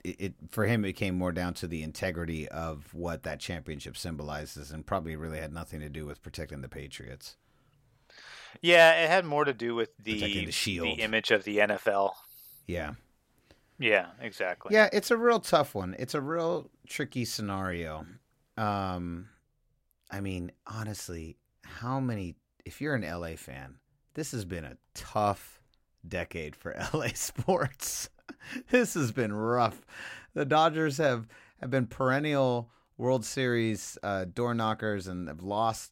it. For him, it came more down to the integrity of what that championship symbolizes, and probably really had nothing to do with protecting the Patriots. Yeah, it had more to do with the the, shield. the image of the NFL. Yeah. Yeah, exactly. Yeah, it's a real tough one. It's a real tricky scenario. Um, I mean, honestly, how many if you're an LA fan, this has been a tough decade for LA sports. this has been rough. The Dodgers have, have been perennial World Series uh, door knockers and have lost